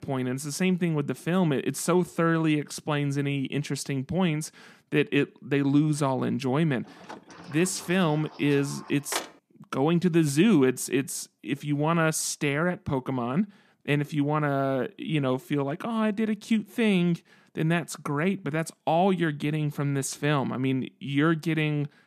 point. and it's the same thing with the film it, it so thoroughly explains any interesting points that it they lose all enjoyment this film is it's going to the zoo it's it's if you want to stare at pokemon and if you want to you know feel like oh i did a cute thing then that's great but that's all you're getting from this film i mean you're getting